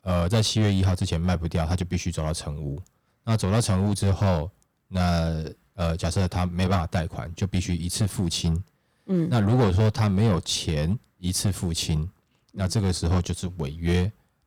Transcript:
呃在七月一号之前卖不掉，他就必须走到成屋。那走到成屋之后，那。呃，假设他没办法贷款，就必须一次付清。嗯，那如果说他没有钱一次付清，那这个时候就是违约